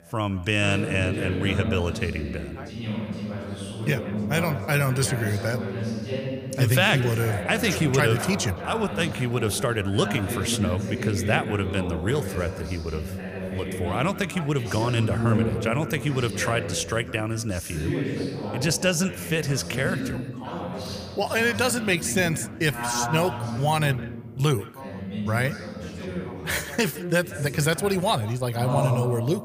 from Ben and and rehabilitating Ben, yeah, I don't I don't disagree with that. I In think fact, he I think tr- he would have tried to teach him. I would think he would have started looking for Snoke because that would have been the real threat that he would have looked for. I don't think he would have gone into Hermitage. I don't think he would have tried to strike down his nephew. It just doesn't fit his character. Well, and it doesn't make sense if Snoke wanted Luke, right? If that's because that's what he wanted, he's like, I want to know where